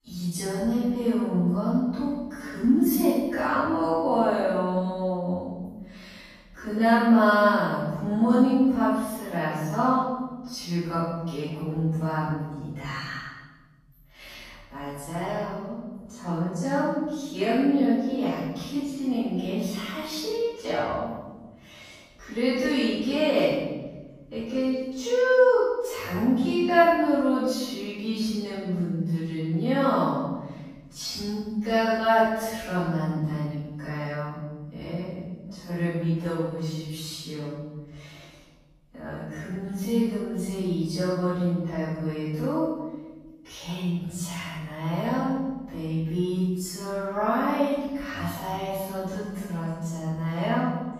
이전에 배운 건또 금세 까먹어요. 그나마 굿모닝 팝스라서 즐겁게 공부합니다. 맞아요. 점점 기억력이 약해지는 게 사실이죠. 그래도 이게 이렇게 쭉 장기간으로 즐기시는 분들은요 진가가 드러난다니까요. 예. 저를 믿어보십시오. 금세 금세 잊어버린다고 해도 괜찮아요. Baby it's alright 가사에서도 들었잖아요.